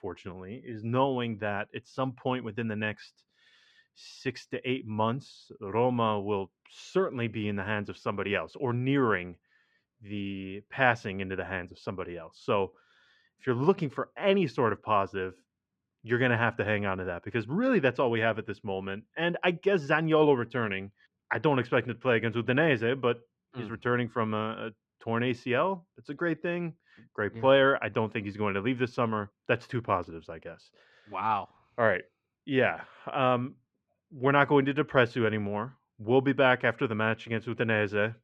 is knowing that at some point within the next six to eight months, Roma will certainly be in the hands of somebody else or nearing the passing into the hands of somebody else. So if you're looking for any sort of positive, you're going to have to hang on to that because really that's all we have at this moment. And I guess Zaniolo returning, I don't expect him to play against Udinese, but he's mm. returning from a, a torn acl it's a great thing great player yeah. i don't think he's going to leave this summer that's two positives i guess wow all right yeah um we're not going to depress you anymore we'll be back after the match against Utenese.